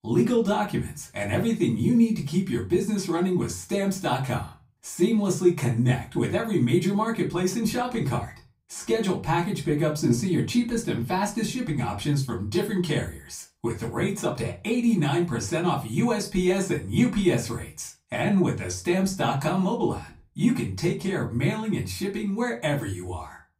legal documents, and everything you need to keep your business running with Stamps.com seamlessly connect with every major marketplace and shopping cart. Schedule package pickups and see your cheapest and fastest shipping options from different carriers with rates up to 89% off USPS and UPS rates. And with the stamps.com mobile app, you can take care of mailing and shipping wherever you are.